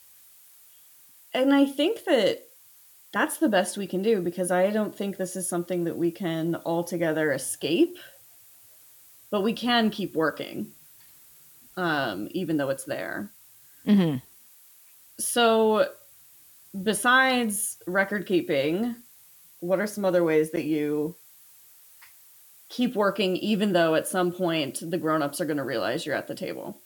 and i think that that's the best we can do because I don't think this is something that we can altogether escape. But we can keep working, um, even though it's there. Mm-hmm. So, besides record keeping, what are some other ways that you keep working, even though at some point the grown ups are going to realize you're at the table?